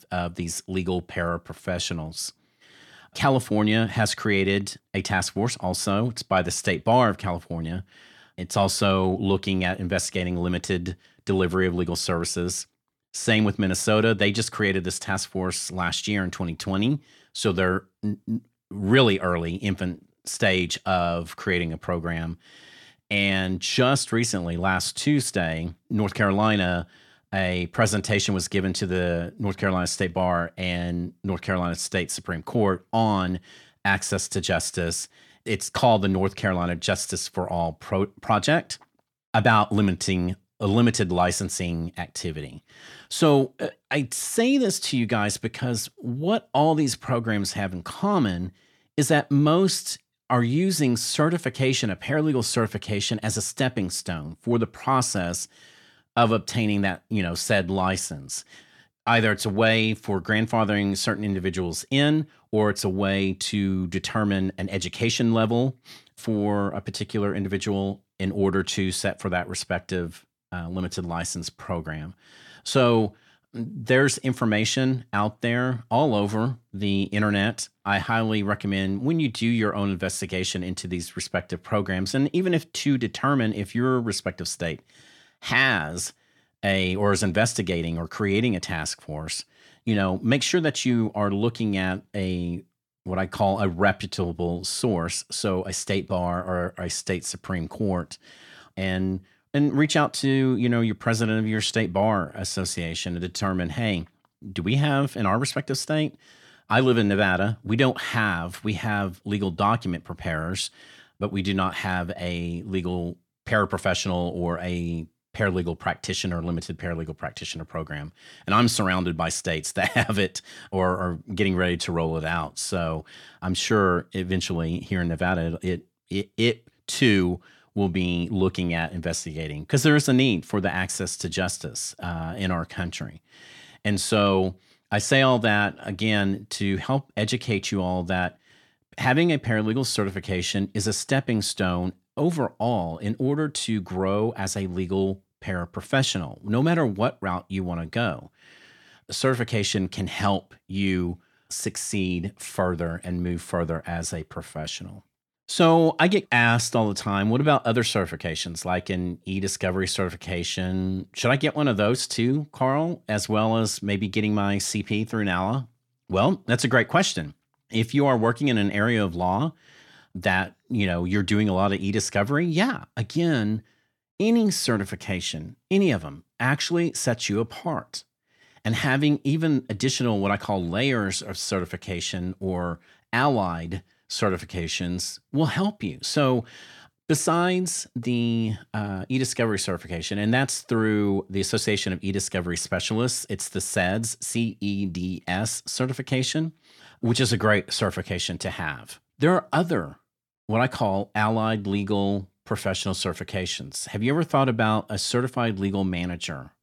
of these legal paraprofessionals California has created a task force also. It's by the State Bar of California. It's also looking at investigating limited delivery of legal services. Same with Minnesota. They just created this task force last year in 2020. So they're n- really early, infant stage of creating a program. And just recently, last Tuesday, North Carolina a presentation was given to the North Carolina State Bar and North Carolina State Supreme Court on access to justice. It's called the North Carolina Justice for All pro- project about limiting a limited licensing activity. So, I say this to you guys because what all these programs have in common is that most are using certification, a paralegal certification as a stepping stone for the process of obtaining that, you know, said license. Either it's a way for grandfathering certain individuals in, or it's a way to determine an education level for a particular individual in order to set for that respective uh, limited license program. So there's information out there all over the internet. I highly recommend when you do your own investigation into these respective programs, and even if to determine if your respective state has a or is investigating or creating a task force, you know, make sure that you are looking at a, what I call a reputable source. So a state bar or a state supreme court and, and reach out to, you know, your president of your state bar association to determine, hey, do we have in our respective state? I live in Nevada. We don't have, we have legal document preparers, but we do not have a legal paraprofessional or a Paralegal practitioner, limited paralegal practitioner program. And I'm surrounded by states that have it or are getting ready to roll it out. So I'm sure eventually here in Nevada, it, it, it too will be looking at investigating because there is a need for the access to justice uh, in our country. And so I say all that again to help educate you all that having a paralegal certification is a stepping stone overall in order to grow as a legal paraprofessional no matter what route you want to go a certification can help you succeed further and move further as a professional so i get asked all the time what about other certifications like an e-discovery certification should i get one of those too carl as well as maybe getting my cp through nala well that's a great question if you are working in an area of law that you know you're doing a lot of e-discovery yeah again any certification any of them actually sets you apart and having even additional what i call layers of certification or allied certifications will help you so besides the uh, e discovery certification and that's through the association of e discovery specialists it's the seds c e d s certification which is a great certification to have there are other what i call allied legal Professional certifications. Have you ever thought about a certified legal manager